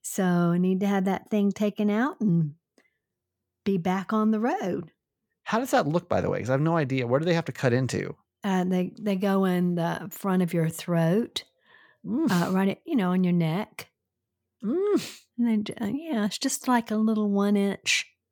So I need to have that thing taken out and be back on the road. How does that look, by the way? Because I have no idea. Where do they have to cut into? Uh, they they go in the front of your throat, uh, right, at, you know, on your neck. Oof. And they, uh, yeah, it's just like a little one inch